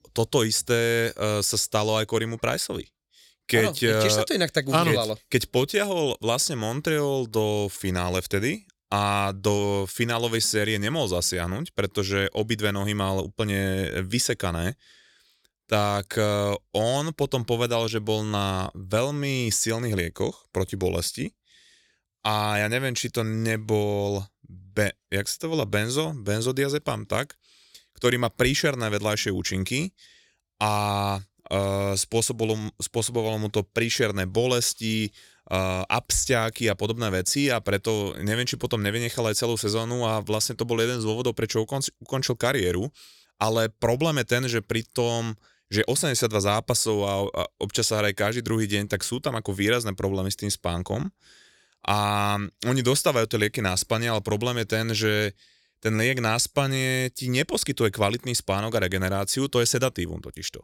toto isté uh, sa stalo aj Korimu Priceovi. Keď, keď, to inak tak keď, keď potiahol vlastne Montreal do finále vtedy a do finálovej série nemohol zasiahnuť, pretože obidve nohy mal úplne vysekané, tak on potom povedal, že bol na veľmi silných liekoch proti bolesti a ja neviem, či to nebol, be, jak sa to volá, benzo, benzodiazepam, tak, ktorý má príšerné vedľajšie účinky a uh, spôsobol, spôsobovalo mu to príšerné bolesti, uh, absťáky a podobné veci a preto neviem, či potom nevynechal aj celú sezónu a vlastne to bol jeden z dôvodov, prečo ukončil kariéru, ale problém je ten, že pri tom že 82 zápasov a občas sa hraje každý druhý deň, tak sú tam ako výrazné problémy s tým spánkom. A oni dostávajú tie lieky na spanie, ale problém je ten, že ten liek na spanie ti neposkytuje kvalitný spánok a regeneráciu, to je sedatívum totižto.